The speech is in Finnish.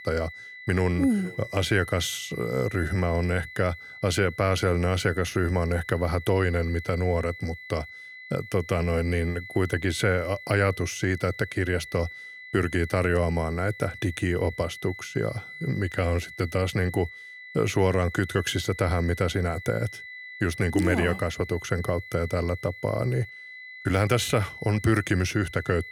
ja minun hmm. asiakasryhmä on ehkä, asia, pääasiallinen asiakasryhmä on ehkä vähän toinen, mitä nuoret, mutta äh, tota noin, niin kuitenkin se ajatus siitä, että kirjasto pyrkii tarjoamaan näitä digiopastuksia, mikä on sitten taas niin kuin suoraan kytköksissä tähän, mitä sinä teet, just niin kuin no. mediakasvatuksen kautta ja tällä tapaa, niin kyllähän tässä on pyrkimys yhtä